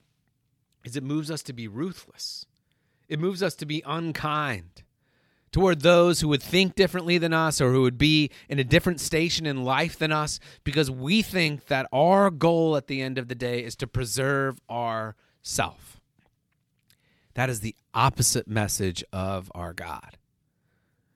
is it moves us to be ruthless, it moves us to be unkind. Toward those who would think differently than us or who would be in a different station in life than us, because we think that our goal at the end of the day is to preserve our self. That is the opposite message of our God,